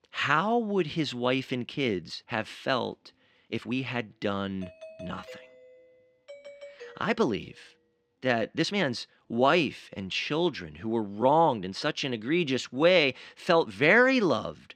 how would his wife and kids have felt if we had done nothing i believe. That this man's wife and children who were wronged in such an egregious way felt very loved